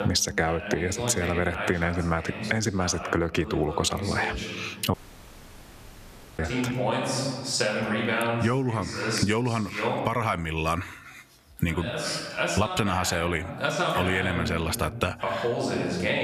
missä käytiin. Ja sitten siellä vedettiin ensimmäiset, ensimmäiset klökit ulkosalla ja oli että. Jouluhan, jouluhan parhaimmillaan, niin kuin lapsenahan se oli, oli, enemmän sellaista, että